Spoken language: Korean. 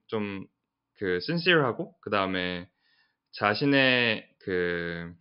진실하고 그 다음에 자신의